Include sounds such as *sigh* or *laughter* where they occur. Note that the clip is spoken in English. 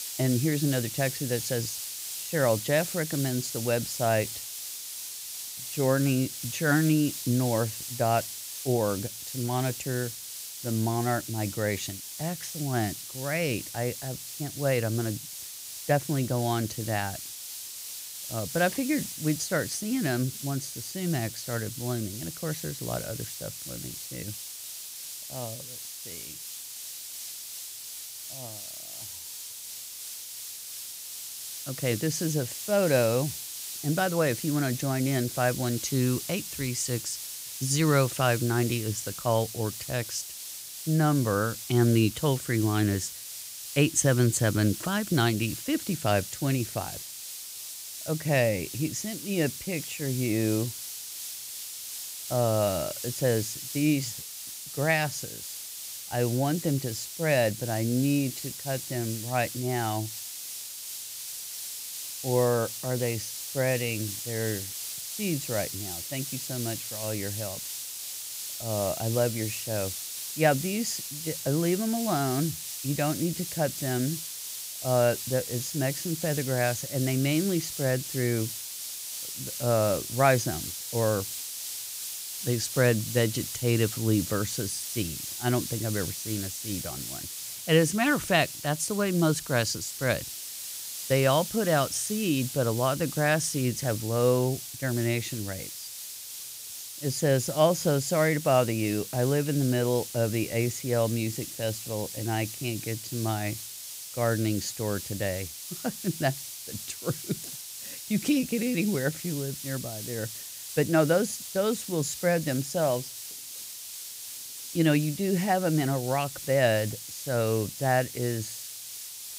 and here's another text that says, Cheryl Jeff recommends the website Journey journeynorth.org to monitor the monarch migration. Excellent, great. I, I can't wait. I'm gonna definitely go on to that. Uh, but I figured we'd start seeing them once the sumac started blooming, and of course, there's a lot of other stuff blooming too. Uh, let's see. Uh, okay this is a photo and by the way if you want to join in 512-836-0590 is the call or text number and the toll-free line is 877-590-5525 okay he sent me a picture of you uh, it says these grasses i want them to spread but i need to cut them right now or are they spreading their seeds right now? Thank you so much for all your help. Uh, I love your show. Yeah, these j- leave them alone. You don't need to cut them. Uh, the, it's Mexican feather grass, and they mainly spread through uh, rhizomes, or they spread vegetatively versus seed. I don't think I've ever seen a seed on one. And as a matter of fact, that's the way most grasses spread they all put out seed but a lot of the grass seeds have low germination rates it says also sorry to bother you i live in the middle of the acl music festival and i can't get to my gardening store today *laughs* that's the truth you can't get anywhere if you live nearby there but no those those will spread themselves you know you do have them in a rock bed so that is